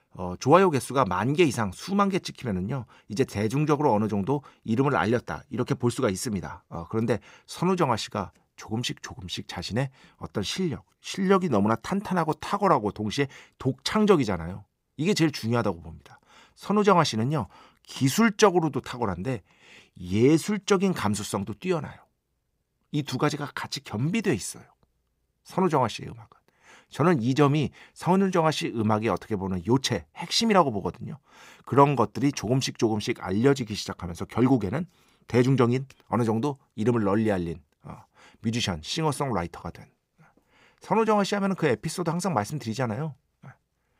어, 좋아요 개수가 만개 이상, 수만 개 찍히면은요, 이제 대중적으로 어느 정도 이름을 알렸다. 이렇게 볼 수가 있습니다. 어, 그런데 선우정화 씨가 조금씩 조금씩 자신의 어떤 실력, 실력이 너무나 탄탄하고 탁월하고 동시에 독창적이잖아요. 이게 제일 중요하다고 봅니다. 선우정화 씨는요, 기술적으로도 탁월한데 예술적인 감수성도 뛰어나요. 이두 가지가 같이 겸비돼 있어요. 선우정화 씨의 음악은. 저는 이 점이 선우정화 씨 음악의 어떻게 보는 요체, 핵심이라고 보거든요. 그런 것들이 조금씩 조금씩 알려지기 시작하면서 결국에는 대중적인 어느 정도 이름을 널리 알린 어, 뮤지션, 싱어송 라이터가 된. 선우정화 씨 하면 그 에피소드 항상 말씀드리잖아요.